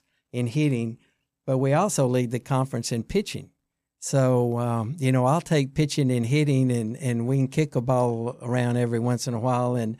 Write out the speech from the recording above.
in hitting. But we also lead the conference in pitching. So um, you know, I'll take pitching and hitting, and and we can kick a ball around every once in a while, and